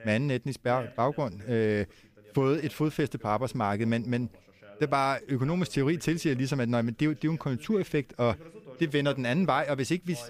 med anden etnisk baggrund, øh, fået et fodfæste på arbejdsmarkedet. Men, men det er bare økonomisk teori tilsiger ligesom, at nej, men det, er jo, det er jo en konjunktureffekt, og det vender den anden vej. Og hvis ikke vi